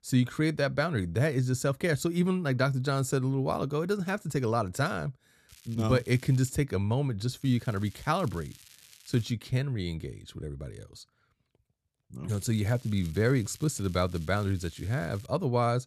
So you create that boundary. That is just self care. So, even like Dr. John said a little while ago, it doesn't have to take a lot of time, no. but it can just take a moment just for you to kind of recalibrate so that you can re engage with everybody else. No. You know, so, you have to be very explicit about the boundaries that you have.